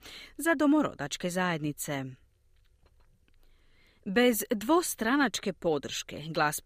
za domorodačke zajednice. Bez dvostranačke podrške, glas